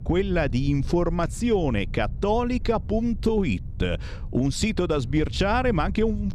quella di informazionecattolica.it un sito da sbirciare, ma anche un